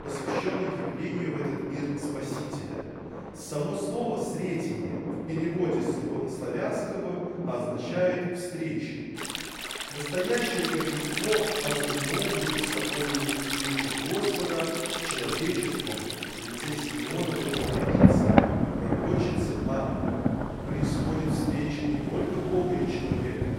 посвященный явлению в этот мир Спасителя. Само слово «сретение» в переводе с церковнославянского означает «встреча». Настоящее торжество ознаменовывает собою встречу Господа с человечеством в лице Симеона Богоприимца и пророчицы Анны. Происходит встреча не только Бога и человека,